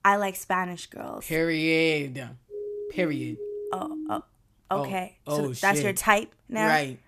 I like Spanish girls. Period. Period. Oh, oh okay. Oh, so oh That's shit. your type now? Right